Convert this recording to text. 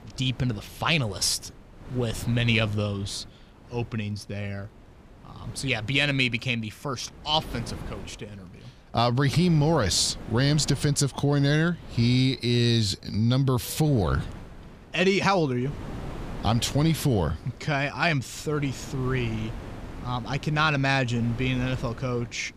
deep into the finalist with many of those openings there um, so yeah biename became the first offensive coach to interview uh, raheem morris rams defensive coordinator he is number four eddie how old are you i'm 24 okay i am 33 um, i cannot imagine being an nfl coach